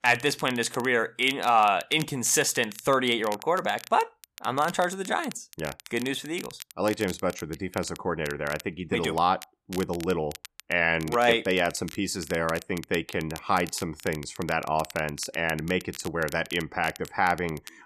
at this point in his career in uh, inconsistent thirty-eight year old quarterback. But I'm not in charge of the Giants. Yeah. Good news for the Eagles. I like James Butcher, the defensive coordinator there. I think he did we a do. lot with a little. And right. if they add some pieces there. I think they can hide some things from that offense and make it to where that impact of having